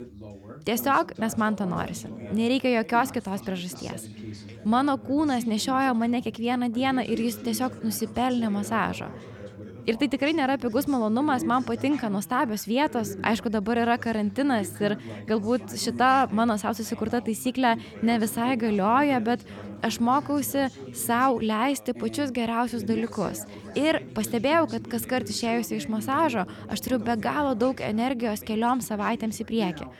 Tiesiog, nes man to norisi. Nereikia jokios kitos priežasties. Mano kūnas nešiojo mane kiekvieną dieną ir jis tiesiog nusipelnė masažo. Ir tai tikrai nėra pigus malonumas, man patinka nuostabios vietos, aišku dabar yra karantinas ir galbūt šita mano sausiai sukurta taisyklė ne visai galioja, bet aš mokiausi savo leisti pačius geriausius dalykus. Ir pastebėjau, kad kas kart išėjusi iš masažo, aš turiu be galo daug energijos keliom savaitėms į priekį.